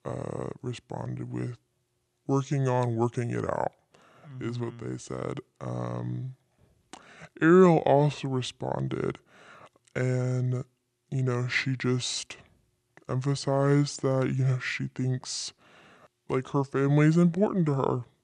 uh, responded with working on working it out. Mm-hmm. Is what they said. Um, Ariel also responded, and you know she just emphasized that you know she thinks like her family is important to her.